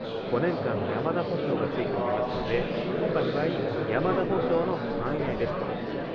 、5年間の山田保証がついておりますので、今回の場合、山田保証の範囲内ですと